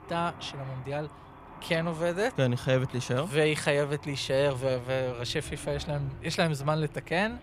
של המונדיאל כן עובדת. כן, היא חייבת להישאר. והיא חייבת להישאר, וראשי פיפ"א יש להם זמן לתקן.